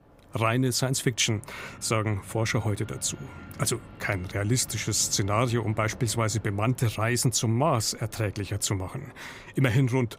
reine science fiction sagen forscher heute dazu also kein realistisches szenario um beispielsweise bemannte reisen zum mars erträglicher zu machen immerhin rund